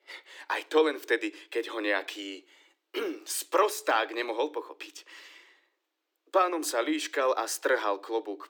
Aj to len vtedy, keď ho nejaký sprosták nemohol pochopiť. Pánom sa líškal a strhal klobúk